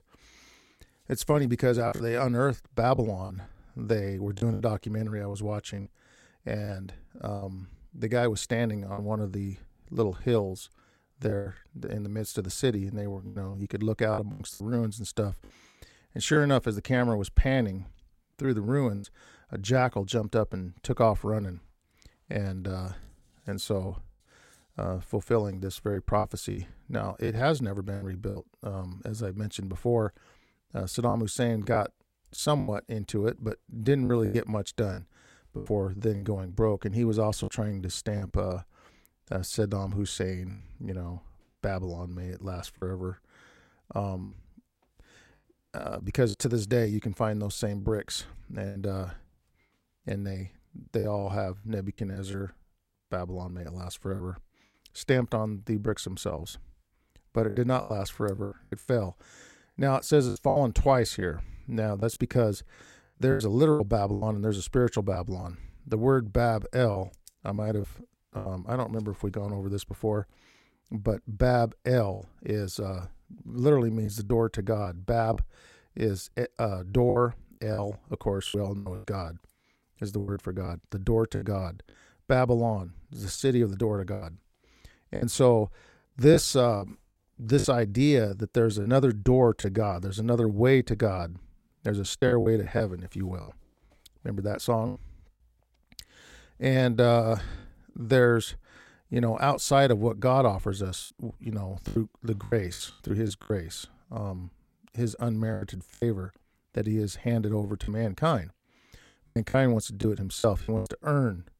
It's funny because after they unearthed Babylon, they were doing a documentary. I was watching, and um, the guy was standing on one of the little hills there in the midst of the city, and they were, you know, you could look out amongst the ruins and stuff. And sure enough, as the camera was panning through the ruins, a jackal jumped up and took off running, and uh, and so uh, fulfilling this very prophecy. Now it has never been rebuilt, um, as I mentioned before. Uh, saddam hussein got somewhat into it but didn't really get much done before then going broke and he was also trying to stamp uh, uh saddam hussein you know babylon may it last forever um uh, because to this day you can find those same bricks and uh and they they all have nebuchadnezzar babylon may it last forever stamped on the bricks themselves but it did not last forever it fell now it says it's fallen twice here now that's because there's a literal babylon and there's a spiritual babylon the word bab-el i might have um, i don't remember if we've gone over this before but bab-el is uh, literally means the door to god bab is uh, door el of course we all know is god is the word for god the door to god babylon is the city of the door to god and so this uh, this idea that there's another door to god, there's another way to god, there's a stairway to heaven, if you will. remember that song? and uh, there's, you know, outside of what god offers us, you know, through the grace, through his grace, um, his unmerited favor that he has handed over to mankind. mankind wants to do it himself. he wants to earn